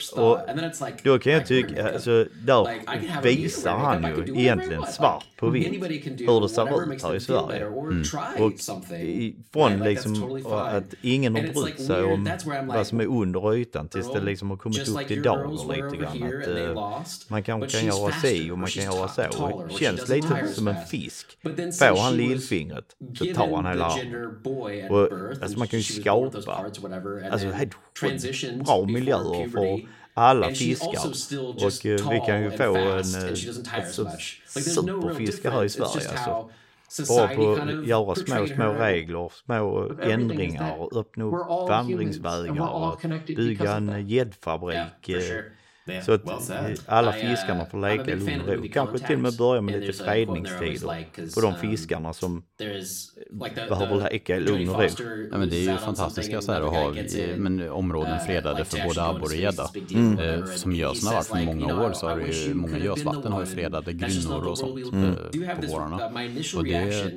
och då kan jag tycka, alltså, där visar han ju egentligen svart på vitt hur det ser ut här i Sverige. Mm. Och från liksom att ingen har brytt sig om vad som är under ytan tills det liksom har kommit upp till och lite grann. att uh, Man kanske kan göra sig och man kan göra så. Och känns lite som en fisk. Får han lillfingret så tar han hela armen. Och, alltså man kan ju skapa, alltså helt sjukt bra miljöer för alla fiskar. Och uh, vi kan ju få en uh, ett sorts superfiska här i Sverige alltså bara på att göra små, små regler, små ändringar, öppna upp vandringsvägar, bygga en gäddfabrik. Så att alla fiskarna får leka i lugn och ro. Kanske till och med börja med lite fredningstider på de fiskarna som behöver leka i lugn och ro. Ja men det är ju fantastiska så här att ha men områden fredade för både abborre och gädda. Mm. Som gösen har varit för många år så har ju, många gödsvatten har ju fredade grynnor och sånt mm. på vårarna. Och det